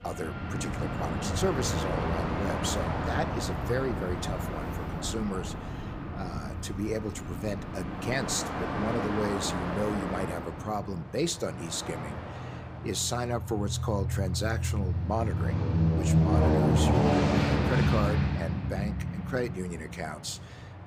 other particular products and services all around the web. So that is a very, very tough one for consumers uh, to be able to prevent against. But one of the ways you know you might have a problem based on e-skimming is sign up for what's called transactional monitoring. Which monitors your uh, credit card and bank and credit union accounts